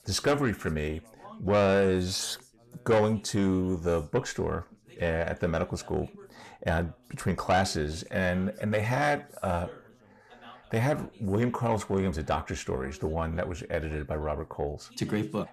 discovery for me was Going to the bookstore at the medical school, and between classes, and and they had uh, they had William Carlos Williams' doctor stories, the one that was edited by Robert Coles. It's a great book.